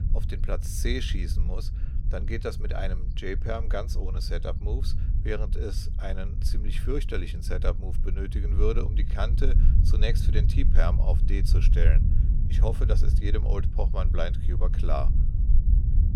auf den Platz C schießen muss, dann geht das mit einem J Perm ganz ohne Setup Moves, während es einen ziemlich fürchterlichen Setup Move benötigen würde, um die Kante zunächst für den T Perm auf D zu stellen. Ich hoffe, das ist jedem Old Pochmann Blindcuber klar.